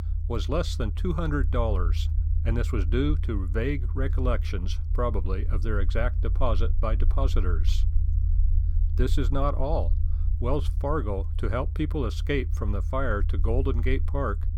was less than $200, and this was due to vague recollections, probably, of their exact deposit by depositors. This is not all. Wells Fargo, to help people escape from the fire to Golden Gate Park,